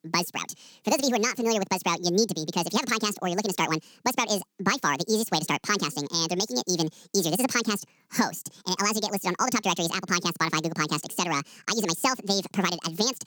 Buzzsprout. For those of you who are not familiar with Buzzsprout, you need to be, because if you have a podcast or you're looking to start one, Buzzsprout is by far the easiest way to start podcasting, and they're making it even easier. This is a podcast host, and it allows you to get listed on all the top directories Apple Podcasts, Spotify, Google Podcasts, et cetera. I use it myself. They've provided advanced